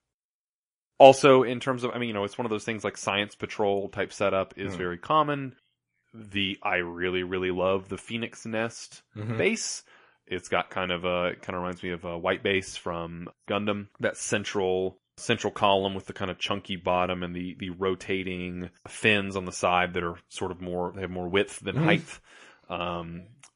also, in terms of I mean you know it's one of those things like science patrol type setup is mm. very common. the I really really love the Phoenix nest mm-hmm. base it's got kind of a it kind of reminds me of a white base from Gundam that central central column with the kind of chunky bottom and the the rotating fins on the side that are sort of more they have more width than mm-hmm. height um,